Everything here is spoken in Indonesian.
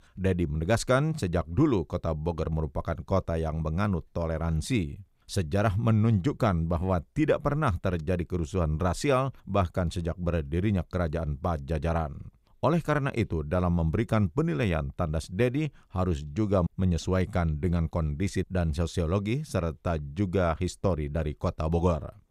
Dedi menegaskan sejak dulu kota Bogor merupakan kota yang menganut toleransi. Sejarah menunjukkan bahwa tidak pernah terjadi kerusuhan rasial bahkan sejak berdirinya kerajaan pajajaran. Oleh karena itu, dalam memberikan penilaian, tandas Dedi harus juga menyesuaikan dengan kondisi dan sosiologi serta juga histori dari Kota Bogor.